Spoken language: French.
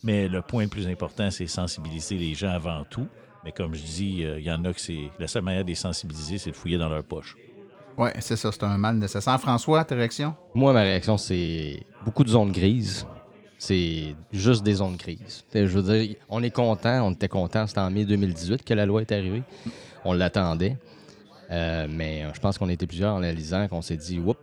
Mais le point le plus important, c'est sensibiliser les gens avant tout. Mais comme je dis, il euh, y en a qui c'est la seule manière de sensibiliser, c'est de fouiller dans leur poche. Oui, c'est ça, c'est un mal nécessaire. François, ta réaction? Moi, ma réaction, c'est beaucoup de zones grises. C'est juste des zones de crise. Je veux dire, on est content, on était content, c'était en mai 2018 que la loi est arrivée. On l'attendait. Euh, mais je pense qu'on était plusieurs en la qu'on s'est dit,